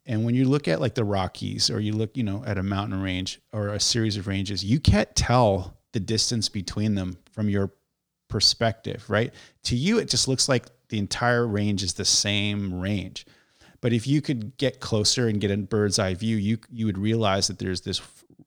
and when you look at like the rockies or you look you know at a mountain range or a series of ranges you can't tell the distance between them from your perspective, right? To you, it just looks like the entire range is the same range. But if you could get closer and get in bird's eye view, you, you would realize that there's this